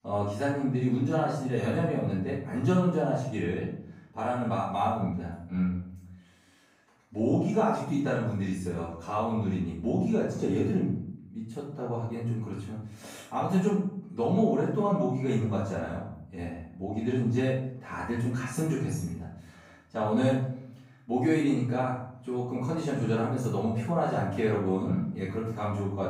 기사님들이 운전하시니라 연염이 없는데 안전운전하시기를 바라는 마, 마음입니다. 음. 모기가 아직도 있다는 분들이 있어요. 가온누리님. 모기가 진짜 얘들은 미쳤다고 하기는좀 그렇지만 아무튼 좀 너무 오랫동안 모기가 있는 것같잖아요 예. 모기들은 이제 다들 좀 갔으면 좋겠습니다. 자, 오늘 목요일이니까 조금 컨디션 조절하면서 너무 피곤하지 않게 여러분. 예, 그렇게 가면 좋을 것